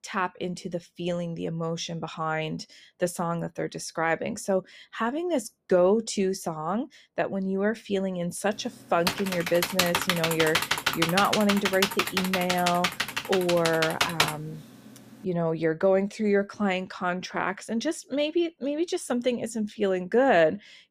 tap into the feeling the emotion behind the song that they're describing so having this go-to song that when you are feeling in such a funk in your business you know you're you're not wanting to write the email or um you know, you're going through your client contracts and just maybe, maybe just something isn't feeling good.